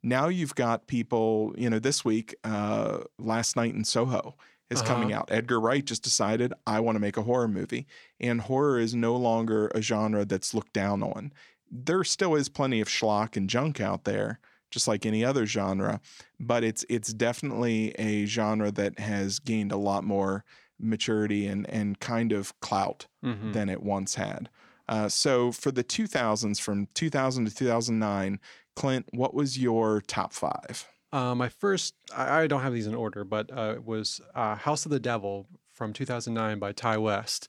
now you've got people. You know, this week, uh, last night in Soho. Is coming uh-huh. out. Edgar Wright just decided, I want to make a horror movie. And horror is no longer a genre that's looked down on. There still is plenty of schlock and junk out there, just like any other genre, but it's, it's definitely a genre that has gained a lot more maturity and, and kind of clout mm-hmm. than it once had. Uh, so for the 2000s, from 2000 to 2009, Clint, what was your top five? Uh, my first, I, I don't have these in order, but it uh, was uh, House of the Devil from 2009 by Ty West.